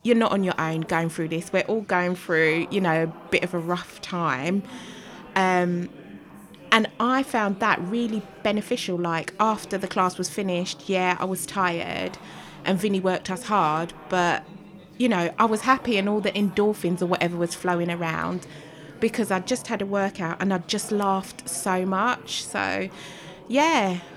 you're not on your own going through this we're all going through you know a bit of a rough time um and i found that really beneficial like after the class was finished yeah i was tired and vinny worked us hard but you know i was happy and all the endorphins or whatever was flowing around because i just had a workout and i just laughed so much so yeah